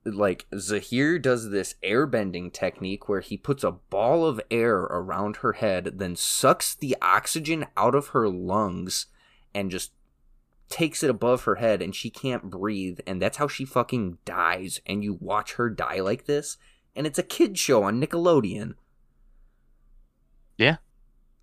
like zahir does this air bending technique where he puts a ball of air around her head then sucks the oxygen out of her lungs and just takes it above her head and she can't breathe and that's how she fucking dies and you watch her die like this and it's a kid show on nickelodeon yeah i